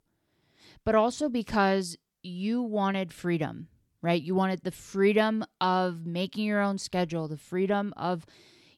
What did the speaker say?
but also because you wanted freedom right you wanted the freedom of making your own schedule the freedom of